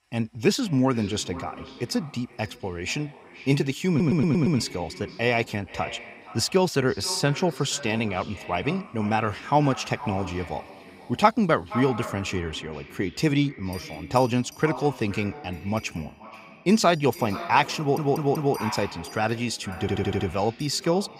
and this is more than just a guide. It's a deep exploration into the human skills that AI can't touch. The skills that are essential for standing out and thriving no matter how much technology evolves. We're talking about real differentiators here like creativity, emotional intelligence, critical thinking, and much more. Inside, you'll find actionable insights and strategies to develop these skills,